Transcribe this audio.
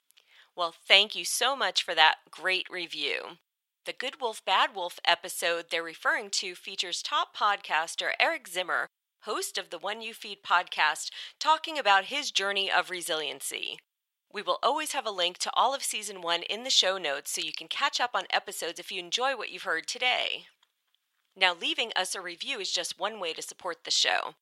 Well, thank you so much for that great review. The Good Wolf Bad Wolf episode they're referring to features top podcaster Eric Zimmer, host of the One You Feed podcast, talking about his journey of resiliency. We will always have a link to all of season 1 in the show notes so you can catch up on episodes if you enjoy what you've heard today. Now, leaving us a review is just one way to support the show.